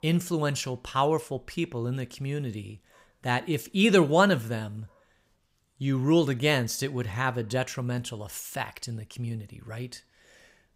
influential powerful people in the community that if either one of them you ruled against it would have a detrimental effect in the community right